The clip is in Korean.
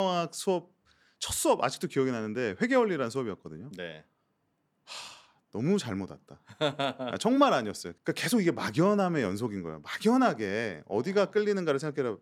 수업 첫 수업 아직도 기억이 나는데 회계원리라는 수업이었거든요. 네. 너무 잘못 왔다. 아, 정말 아니었어요. 그러니까 계속 이게 막연함의 연속인 거예요. 막연하게 어디가 끌리는가를